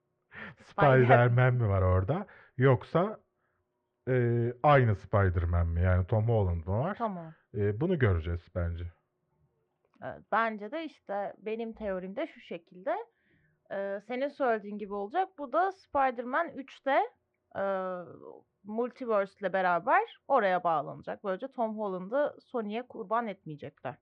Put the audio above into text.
Spider-Man mı var orada? Yoksa ee, aynı Spider-Man mi? Yani Tom Holland mı var? Tamam. Ee, bunu göreceğiz bence. Evet, bence de işte benim teorimde şu şekilde. Ee, senin söylediğin gibi olacak. Bu da Spider-Man 3'de Multiverse ile beraber oraya bağlanacak. Böylece Tom Holland'ı Sony'e kurban etmeyecekler.